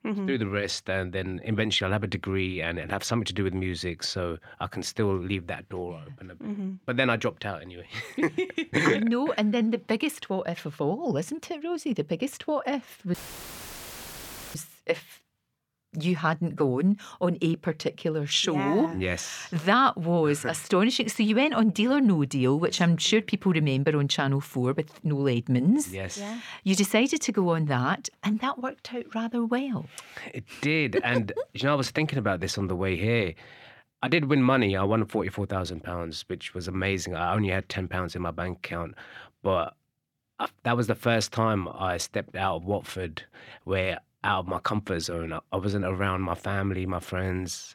mm-hmm. through the rest, and then eventually I'll have a degree and it'll have something to do with music, so I can still leave that door open. A bit. Mm-hmm. But then I dropped out anyway. no, and then the biggest what if of all, isn't it, Rosie? The biggest what if was if. You hadn't gone on a particular show. Yeah. Yes. That was astonishing. So you went on Deal or No Deal, which I'm sure people remember on Channel 4 with Noel Edmonds. Yes. Yeah. You decided to go on that, and that worked out rather well. It did. And, you know, I was thinking about this on the way here. I did win money. I won £44,000, which was amazing. I only had £10 in my bank account. But that was the first time I stepped out of Watford where. Out of my comfort zone. I wasn't around my family, my friends.